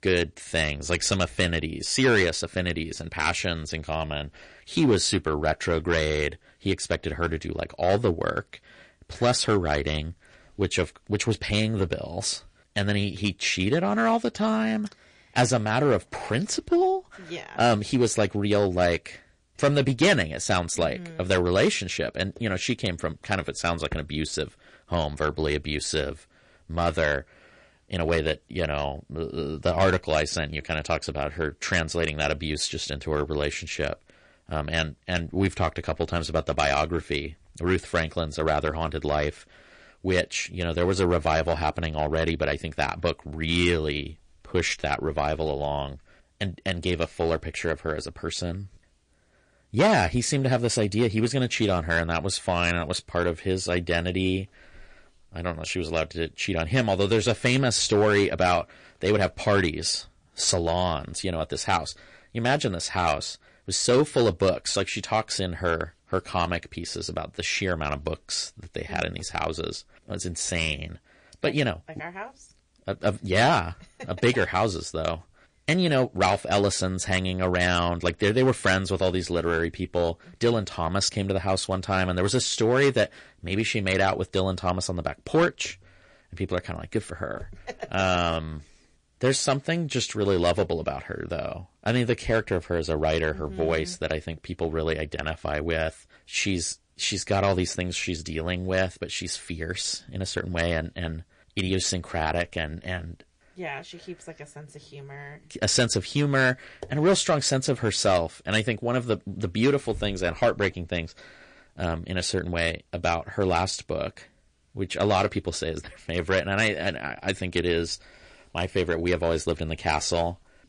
good things, like some affinities, serious affinities and passions in common. He was super retrograde. He expected her to do like all the work, plus her writing, which of which was paying the bills. And then he, he cheated on her all the time. As a matter of principle. Yeah. Um, he was like real like from the beginning, it sounds like mm-hmm. of their relationship. And you know, she came from kind of it sounds like an abusive home, verbally abusive mother. In a way that you know, the article I sent you kind of talks about her translating that abuse just into her relationship, um, and and we've talked a couple times about the biography Ruth Franklin's A Rather Haunted Life, which you know there was a revival happening already, but I think that book really pushed that revival along, and and gave a fuller picture of her as a person. Yeah, he seemed to have this idea he was going to cheat on her, and that was fine; that was part of his identity. I don't know if she was allowed to cheat on him, although there's a famous story about they would have parties, salons, you know, at this house. You imagine this house it was so full of books. Like she talks in her her comic pieces about the sheer amount of books that they had in these houses. It was insane. But, you know, like our house? A, a, yeah. A bigger houses, though. And you know Ralph Ellison's hanging around, like they, they were friends with all these literary people. Dylan Thomas came to the house one time, and there was a story that maybe she made out with Dylan Thomas on the back porch, and people are kind of like, "Good for her." Um, there's something just really lovable about her, though. I mean, the character of her as a writer, her mm-hmm. voice—that I think people really identify with. She's she's got all these things she's dealing with, but she's fierce in a certain way, and and idiosyncratic, and and yeah she keeps like a sense of humor a sense of humor and a real strong sense of herself and i think one of the, the beautiful things and heartbreaking things um, in a certain way about her last book which a lot of people say is their favorite and I, and I think it is my favorite we have always lived in the castle